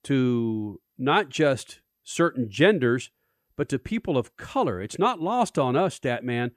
to not just certain genders, but to people of color. It's not lost on us, that man,